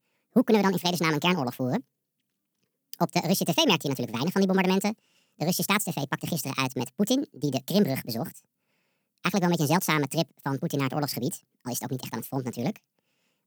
Hoe kunnen we dan in vredesnaam een kernoorlog voeren? Op de Russische tv merkte je natuurlijk weinig van die bombardementen. De Russische staatstv pakte gisteren uit met Poetin, die de Krimbrug bezocht. Eigenlijk wel een beetje een zeldzame trip van Poetin naar het oorlogsgebied, al is het ook niet echt aan het front natuurlijk.